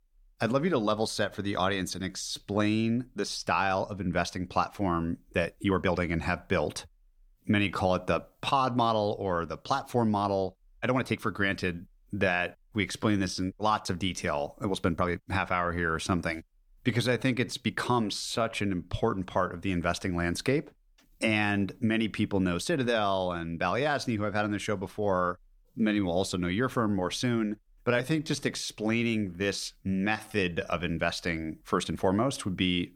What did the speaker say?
I'd love you to level set for the audience and explain the style of investing platform that you are building and have built. Many call it the pod model or the platform model. I don't want to take for granted that we explain this in lots of detail. We'll spend probably a half hour here or something because I think it's become such an important part of the investing landscape. And many people know Citadel and Ballyasny, who I've had on the show before. Many will also know your firm more soon. But I think just explaining this method of investing first and foremost would be